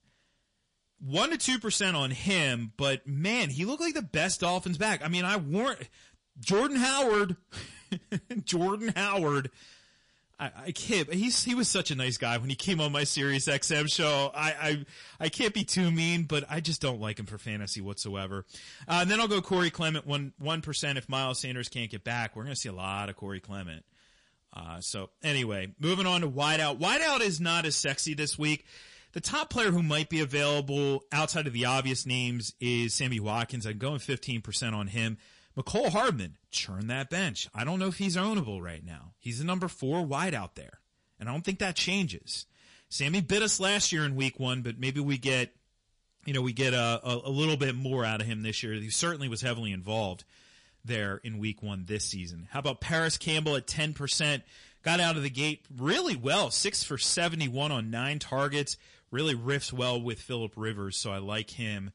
One to two percent on him, but man, he looked like the best Dolphins back. I mean, I were warn- Jordan Howard. Jordan Howard, I, I can't. But he's he was such a nice guy when he came on my serious XM show. I-, I I can't be too mean, but I just don't like him for fantasy whatsoever. Uh, and then I'll go Corey Clement one one percent. If Miles Sanders can't get back, we're gonna see a lot of Corey Clement. Uh, so anyway, moving on to wideout. Wideout is not as sexy this week. The top player who might be available outside of the obvious names is Sammy Watkins. I'm going 15% on him. McCole Hardman, churn that bench. I don't know if he's ownable right now. He's the number four wide out there. And I don't think that changes. Sammy bit us last year in week one, but maybe we get, you know, we get a a little bit more out of him this year. He certainly was heavily involved there in week one this season. How about Paris Campbell at 10%? Got out of the gate really well. Six for 71 on nine targets. Really riffs well with Philip Rivers, so I like him.